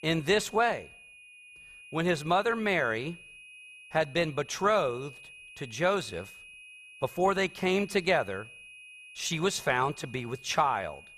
in this way. When his mother Mary had been betrothed to Joseph, before they came together, she was found to be with child